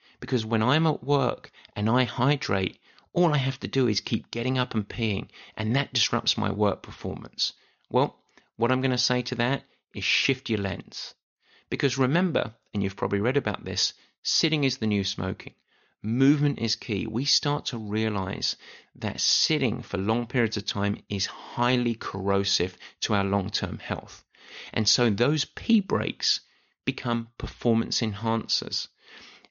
because when I'm at work and I hydrate, all I have to do is keep getting up and peeing, and that disrupts my work performance. Well, what I'm going to say to that. Is shift your lens. Because remember, and you've probably read about this sitting is the new smoking. Movement is key. We start to realize that sitting for long periods of time is highly corrosive to our long term health. And so those P breaks become performance enhancers.